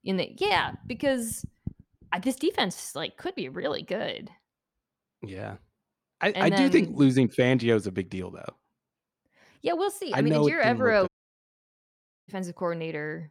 in the yeah because. This defense like could be really good. Yeah. And I, I then, do think losing Fangio is a big deal though. Yeah, we'll see. I, I mean the dear is defensive coordinator.